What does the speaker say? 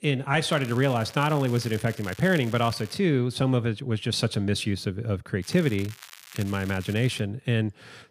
and i started to realize not only was it affecting my parenting but also too some of it was just such a misuse of of creativity in my imagination and